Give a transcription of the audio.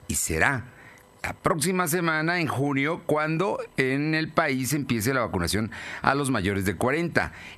Y será la próxima semana, en junio, cuando en el país empiece la vacunación a los mayores de 40.